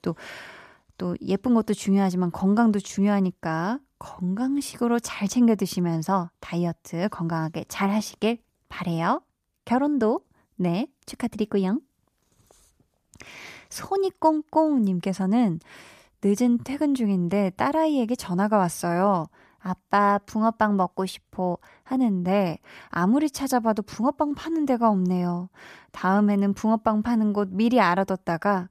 또 예쁜 것도 중요하지만 건강도 중요하니까 건강식으로 잘 챙겨 드시면서 다이어트 건강하게 잘 하시길 바래요 결혼도 네 축하드리고요. 손이 꽁꽁님께서는 늦은 퇴근 중인데 딸아이에게 전화가 왔어요. 아빠, 붕어빵 먹고 싶어 하는데 아무리 찾아봐도 붕어빵 파는 데가 없네요. 다음에는 붕어빵 파는 곳 미리 알아뒀다가